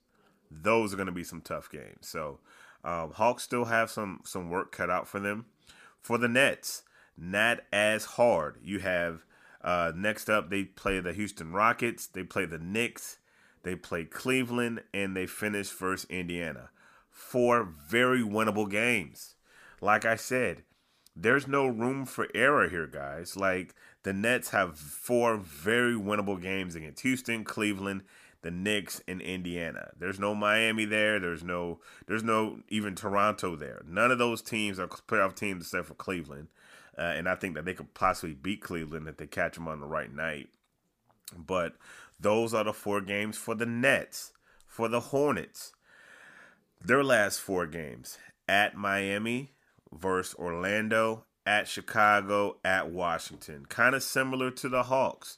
Those are gonna be some tough games. So, um, Hawks still have some some work cut out for them. For the Nets, not as hard. You have uh, next up, they play the Houston Rockets, they play the Knicks, they play Cleveland, and they finish first Indiana. Four very winnable games. Like I said, there's no room for error here, guys. Like the Nets have four very winnable games against Houston, Cleveland, and the Knicks in Indiana. There's no Miami there. There's no there's no even Toronto there. None of those teams are playoff teams except for Cleveland. Uh, and I think that they could possibly beat Cleveland if they catch them on the right night. But those are the four games for the Nets, for the Hornets. Their last four games at Miami versus Orlando, at Chicago, at Washington. Kind of similar to the Hawks,